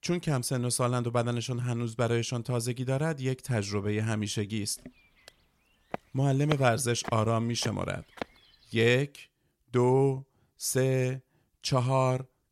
چون کم سن و سالند و بدنشان هنوز برایشان تازگی دارد یک تجربه همیشگی است. معلم ورزش آرام می شمارد. یک، دو، سه، چهار